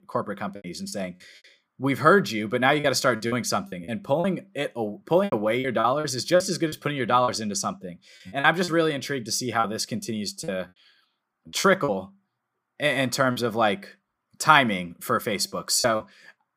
corporate companies, and saying, "We've heard you, but now you got to start doing something." And pulling it, pulling away your dollars is just as good as putting your dollars into something. And I'm just really intrigued to see how this continues to trickle in terms of like timing for Facebook. So